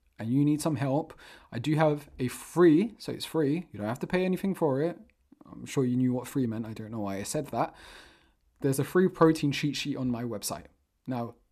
and you need some help, I do have a free, so it's free, you don't have to pay anything for it. I'm sure you knew what free meant. I don't know why I said that. There's a free protein cheat sheet on my website. Now,